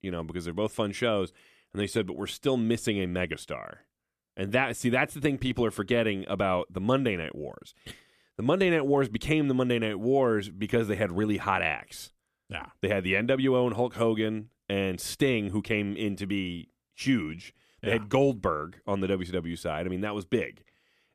you know, because they're both fun shows. And they said, but we're still missing a megastar. And that see, that's the thing people are forgetting about the Monday Night Wars. The Monday Night Wars became the Monday Night Wars because they had really hot acts. Yeah. they had the NWO and Hulk Hogan and Sting, who came in to be huge. They yeah. had Goldberg on the WCW side. I mean, that was big.